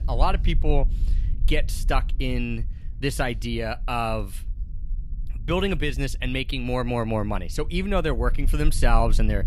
a lot of people get stuck in this idea of building a business and making more and more and more money. So even though they're working for themselves and they're,